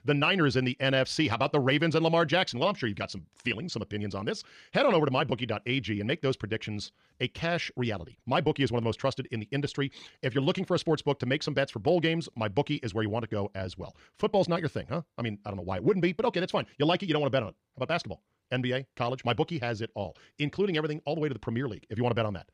the Niners in the NFC? How about the Ravens and Lamar Jackson? Well, I'm sure you've got some feelings, some opinions on this. Head on over to mybookie.ag and make those predictions a cash reality. My bookie is one of the most trusted in the industry. If you're looking for a sports book to make some bets for bowl games, my bookie is where you want to go as well. Football's not your thing, huh? I mean, I don't know why it wouldn't be, but okay, that's fine. You like it, you don't want to bet on it. How about basketball, NBA, college? My bookie has it all, including everything all the way to the Premier League, if you want to bet on that.